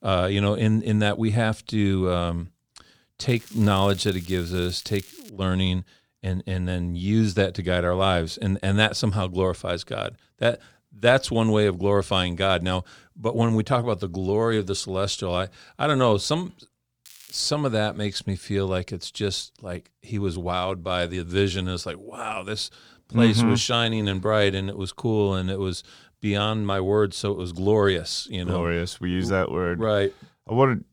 you know, in in that we have to um, take knowledge that it gives us, take learning, and and then use that to guide our lives, and and that somehow glorifies God. That that's one way of glorifying God. Now, but when we talk about the glory of the celestial, I, I don't know some some of that makes me feel like it's just like He was wowed by the vision. It's like wow, this. Place mm-hmm. was shining and bright, and it was cool, and it was beyond my words. So it was glorious, you know. Glorious. We use that word, right? I wanted,